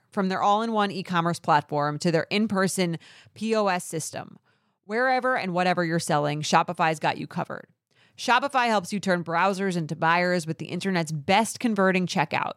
from their all in one e commerce platform to their in person POS system. Wherever and whatever you're selling, Shopify's got you covered. Shopify helps you turn browsers into buyers with the internet's best converting